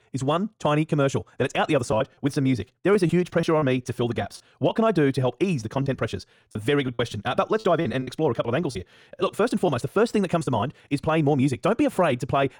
is one tiny commercial. Then it's out the other side with some music. There is a huge pressure on me to fill the gaps. What can I do to help ease the content pressures? It's a very good question, uh, but let's dive in and explore a couple of angles here. Look, first and foremost, the first thing that comes to mind is play more music. Don't be afraid to play